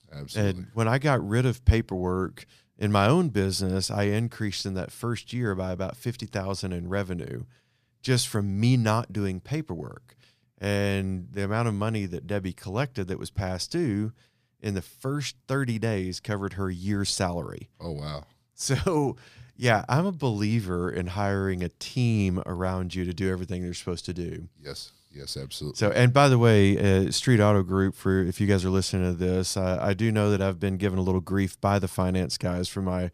Absolutely. And when I got rid of paperwork in my own business, I increased in that first year by about 50,000 in revenue just from me not doing paperwork. And the amount of money that Debbie collected that was passed to in the first 30 days, covered her year's salary. Oh, wow. So, yeah, I'm a believer in hiring a team around you to do everything you're supposed to do. Yes. Yes, absolutely. So, and by the way, uh, Street Auto Group. For if you guys are listening to this, I, I do know that I've been given a little grief by the finance guys for my